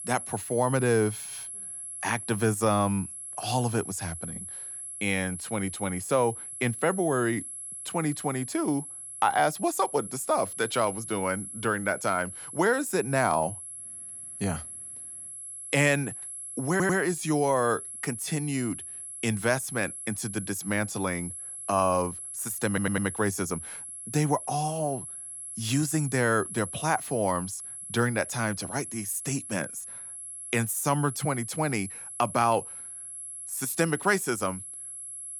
That performative activism all of it was happening in 2020. So, in February 2022, I asked what's up with the stuff that y'all was doing during that time? Where is it now? Yeah. And where is your continued investment into the dismantling of systemic racism? They were all using their their platforms during that time to write these statements in summer 2020 about Systemic racism.